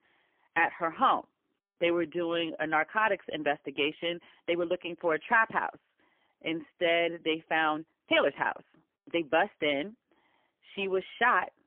at her home. They were doing a narcotics investigation. They were looking for a trap house. Instead, they found Taylor's house. They bust in. She was shot